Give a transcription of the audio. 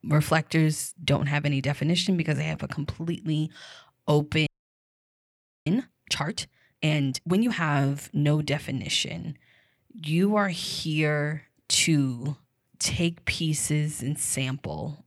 Reflectors don't have any definition because they have a completely open chart. And when you have no definition, you are here to take pieces and sample